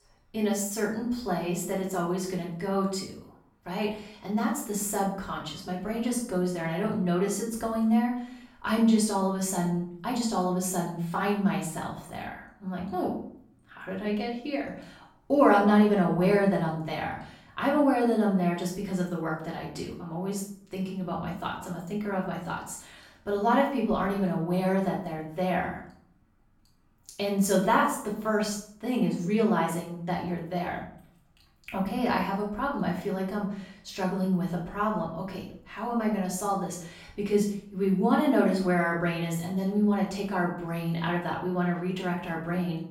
in a certain place that it's always gonna go to. Right? And that's the subconscious. My brain just goes there and I don't notice it's going there. I'm just all of a sudden, I just all of a sudden find myself there. I'm like, oh, how did I get here? Or I'm not even aware that I'm there. I'm aware that I'm there just because of the work that I do. I'm always thinking about my thoughts, I'm a thinker of my thoughts. But a lot of people aren't even aware that they're there. And so that's the first thing is realizing that you're there. Okay, I have a problem. I feel like I'm struggling with a problem. Okay, how am I going to solve this? Because we want to notice where our brain is, and then we want to take our brain out of that. We want to redirect our brain